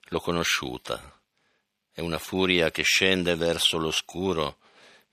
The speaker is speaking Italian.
L'ho conosciuta, è una furia che scende verso l'oscuro